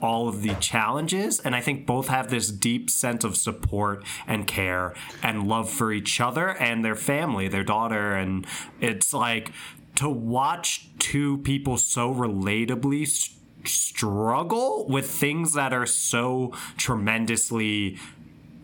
all of the challenges and i think both have this deep sense of support and care and love for each other and their family their daughter and it's like to watch two people so relatably st- struggle with things that are so tremendously